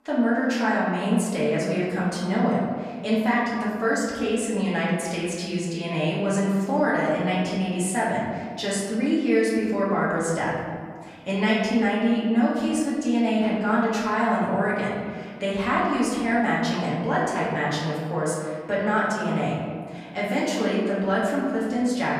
the murder trial mainstay as we have come to know it. In fact, the first case in the United States to use DNA was in Florida in 1987, just three years before Barbara's death. In 1990, no case with DNA had gone to trial in Oregon. They had used hair matching and blood type matching, of course, but not DNA eventually the blood from clifton's